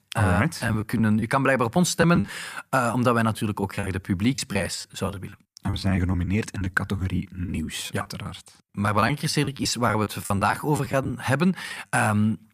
Uh, right. En we kunnen, u kan blijkbaar op ons stemmen, uh, omdat wij natuurlijk ook graag de publieksprijs zouden willen. En we zijn genomineerd in de categorie Nieuws, Ja, uiteraard. Maar belangrijker is, waar we het vandaag over gaan hebben. Um,